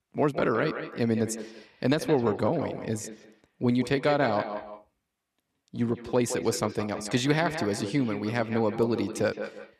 more is better. Right. I mean, that's, and that's where we're going is, when you take god out you replace it with something else because you have to as a human we have no ability to